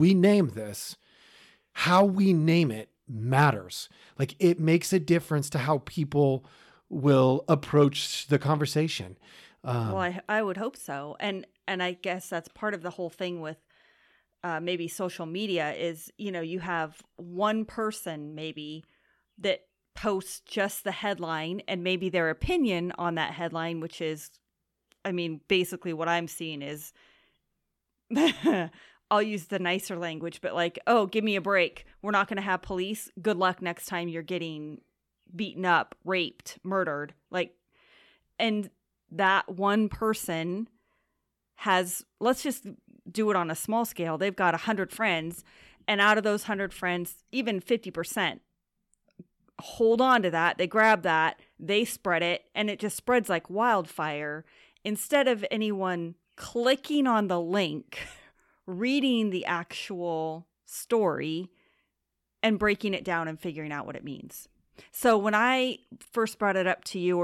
name this, how we name it matters. Like it makes a difference to how people will approach the conversation. Um, well, I I would hope so, and. And I guess that's part of the whole thing with uh, maybe social media is you know, you have one person maybe that posts just the headline and maybe their opinion on that headline, which is, I mean, basically what I'm seeing is I'll use the nicer language, but like, oh, give me a break. We're not going to have police. Good luck next time you're getting beaten up, raped, murdered. Like, and that one person. Has, let's just do it on a small scale. They've got 100 friends. And out of those 100 friends, even 50% hold on to that. They grab that, they spread it, and it just spreads like wildfire instead of anyone clicking on the link, reading the actual story, and breaking it down and figuring out what it means. So when I first brought it up to you,